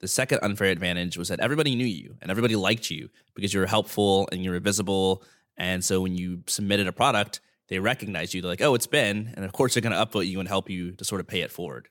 the second unfair advantage was that everybody knew you and everybody liked you because you were helpful and you were visible. And so when you submitted a product, they recognized you. They're like, oh, it's been. And of course, they're going to upvote you and help you to sort of pay it forward.